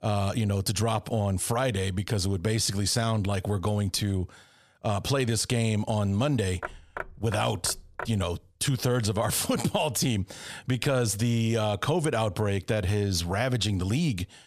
Uh, you know, to drop on Friday because it would basically sound like we're going to uh, play this game on Monday without you know. Two thirds of our football team, because the uh, COVID outbreak that is ravaging the league